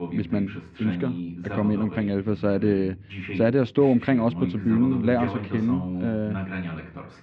hvis man ønsker at komme ind omkring Alfa, så er det, så er det at stå omkring os på tribunen, lære os at kende,